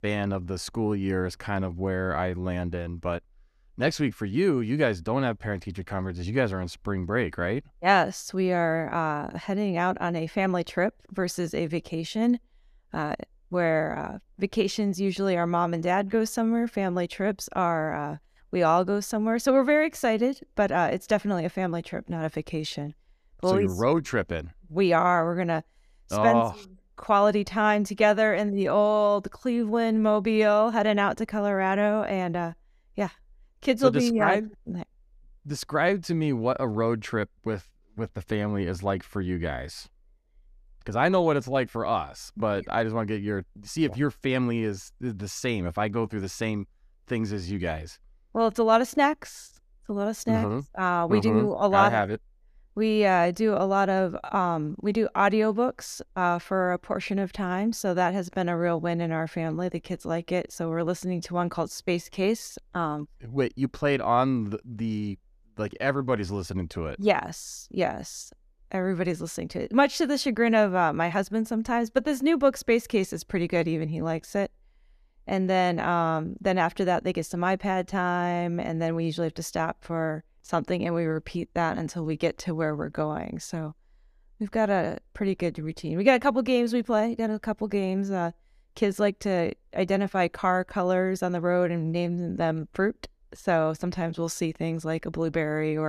of the school year is kind of where I land in. But next week for you, you guys don't have parent-teacher conferences. You guys are on spring break, right? Yes, we are uh, heading out on a family trip versus a vacation, uh, where. Uh, Vacations usually, our mom and dad go somewhere. Family trips are uh we all go somewhere, so we're very excited. But uh it's definitely a family trip, not a vacation. Always, so you're road tripping. We are. We're gonna spend oh. some quality time together in the old Cleveland mobile, heading out to Colorado. And uh yeah, kids so will describe, be. Uh, describe to me what a road trip with with the family is like for you guys cuz I know what it's like for us but I just want to get your see if your family is the same if I go through the same things as you guys Well, it's a lot of snacks. It's a lot of snacks. Mm-hmm. Uh, we mm-hmm. do a lot of, have it. We uh, do a lot of um, we do audiobooks books uh, for a portion of time so that has been a real win in our family. The kids like it. So we're listening to one called Space Case. Um, Wait, you played on the, the like everybody's listening to it. Yes. Yes everybody's listening to it much to the chagrin of uh, my husband sometimes but this new book space case is pretty good even he likes it and then um, then after that they get some ipad time and then we usually have to stop for something and we repeat that until we get to where we're going so we've got a pretty good routine we got a couple games we play we got a couple games uh, kids like to identify car colors on the road and name them fruit so sometimes we'll see things like a blueberry